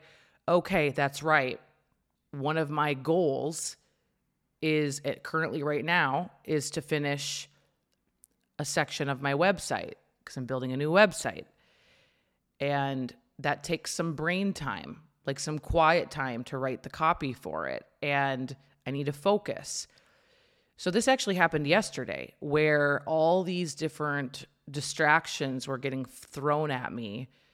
okay that's right one of my goals is at currently right now is to finish a section of my website because i'm building a new website and that takes some brain time like some quiet time to write the copy for it. And I need to focus. So, this actually happened yesterday where all these different distractions were getting thrown at me.